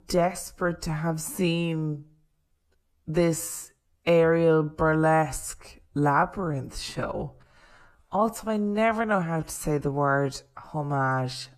desperate to have seen this aerial burlesque labyrinth show. Also, I never know how to say the word homage.